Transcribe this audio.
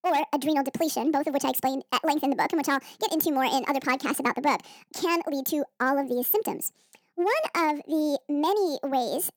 Or adrenal depletion, both of which I explained at length in the book and which I'll get into more in other podcasts about the book, can lead to all of these symptoms. One of the many ways